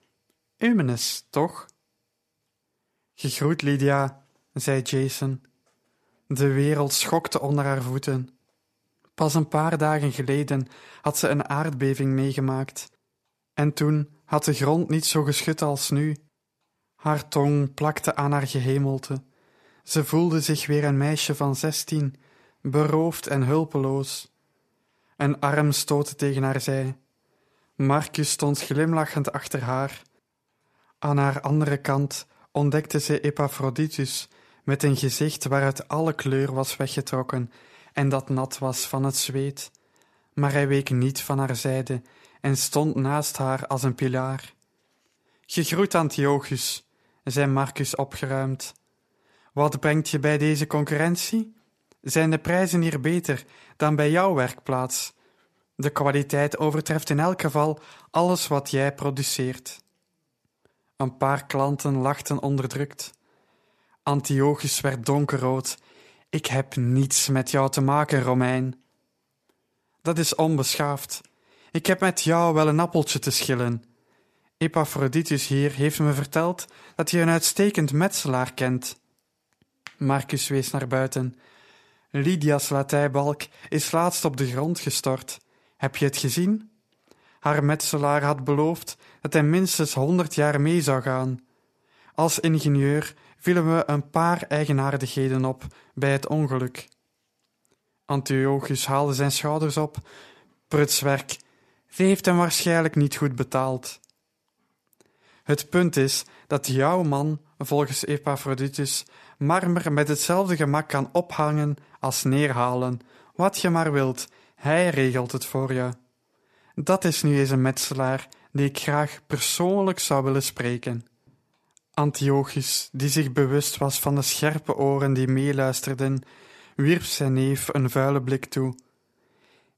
Umenes toch? Gegroet, Lydia, zei Jason. De wereld schokte onder haar voeten. Pas een paar dagen geleden had ze een aardbeving meegemaakt. En toen had de grond niet zo geschud als nu. Haar tong plakte aan haar gehemelte. Ze voelde zich weer een meisje van zestien, beroofd en hulpeloos. Een arm stootte tegen haar zij. Marcus stond glimlachend achter haar. Aan haar andere kant ontdekte ze Epaphroditus met een gezicht waaruit alle kleur was weggetrokken en dat nat was van het zweet. Maar hij week niet van haar zijde. En stond naast haar als een pilaar. Gegroet Antiochus, zei Marcus opgeruimd. Wat brengt je bij deze concurrentie? Zijn de prijzen hier beter dan bij jouw werkplaats? De kwaliteit overtreft in elk geval alles wat jij produceert. Een paar klanten lachten onderdrukt. Antiochus werd donkerrood. Ik heb niets met jou te maken, Romein. Dat is onbeschaafd. Ik heb met jou wel een appeltje te schillen. Epaphroditus hier heeft me verteld dat je een uitstekend metselaar kent. Marcus wees naar buiten. Lydia's latijbalk is laatst op de grond gestort. Heb je het gezien? Haar metselaar had beloofd dat hij minstens honderd jaar mee zou gaan. Als ingenieur vielen we een paar eigenaardigheden op bij het ongeluk. Antiochus haalde zijn schouders op. Prutswerk. Ze heeft hem waarschijnlijk niet goed betaald. Het punt is dat jouw man, volgens Epafroditus, marmer met hetzelfde gemak kan ophangen als neerhalen. Wat je maar wilt, hij regelt het voor je. Dat is nu eens een metselaar die ik graag persoonlijk zou willen spreken. Antiochus, die zich bewust was van de scherpe oren die meeluisterden, wierp zijn neef een vuile blik toe,